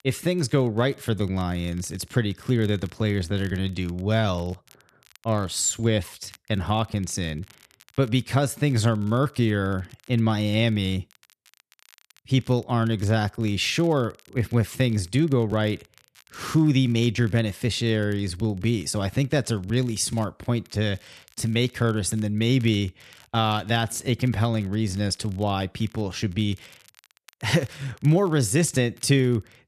if things go right for the Lions, it's pretty clear that the players that are going to do well are Swift and Hawkinson. But because things are murkier in Miami, people aren't exactly sure if, if things do go right, who the major beneficiaries will be. So I think that's a really smart point to, to make, Curtis. And then maybe uh, that's a compelling reason as to why people should be more resistant to